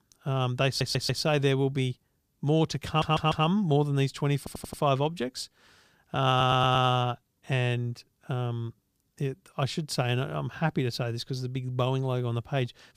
Um, they say there will be more to come, more than these twenty five objects, uh, and. Um, I should say, and I'm happy to say this because of the big Boeing logo on the page.